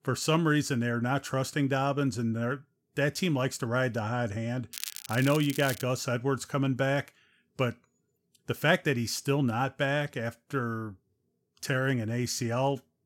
For some reason, they're not trusting Dobbins, and they're, that team likes to ride the hot hand. I know you got Gus Edwards coming back, but the fact that he's still not back after tearing an ACL